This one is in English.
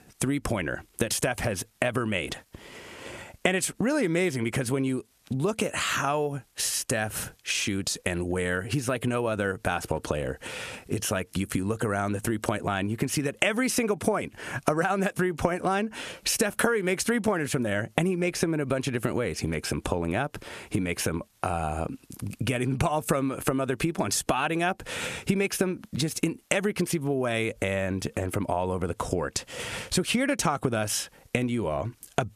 three pointer that Steph has ever made. And it's really amazing because when you look at how Steph shoots and where, he's like no other basketball player. It's like if you look around the three-point line, you can see that every single point around that three-point line, Steph Curry makes three-pointers from there, and he makes them in a bunch of different ways. He makes them pulling up, he makes them uh, getting the ball from from other people and spotting up, he makes them just in every conceivable way and and from all over the court. So here to talk with us and you all.